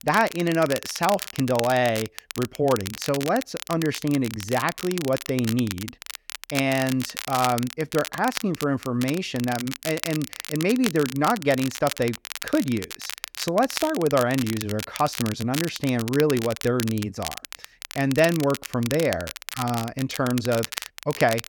that in and of itself can delay reporting so let's understand exactly what they need and um, if they're asking for information that and, and, and maybe they're not getting stuff they could use so let's start with our end users our customers and understand really what their needs are and then work from there uh, in terms of okay